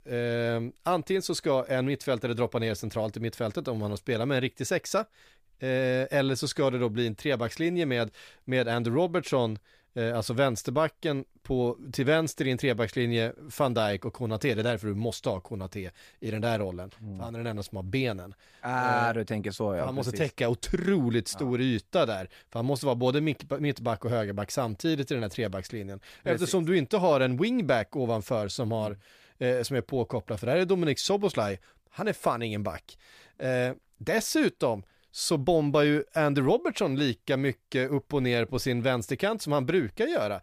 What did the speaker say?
antingen så ska en mittfältare droppa ner centralt i mittfältet om man har spelat med en riktig sexa eller så ska det då bli en trebackslinje med, med Andrew Robertson Alltså vänsterbacken på, till vänster i en trebackslinje, van och och Konaté. Det är därför du måste ha Konaté i den där rollen. Mm. För han är den enda som har benen. Ah, mm. Du tänker så ja. Han måste precis. täcka otroligt stor ah. yta där. För Han måste vara både mittback och högerback samtidigt i den här trebackslinjen. Eftersom precis. du inte har en wingback ovanför som, har, eh, som är påkopplad. För det här är Dominik Soboslaj, han är fan ingen back. Eh, dessutom, så bombar ju Andy Robertson lika mycket upp och ner på sin vänsterkant som han brukar göra.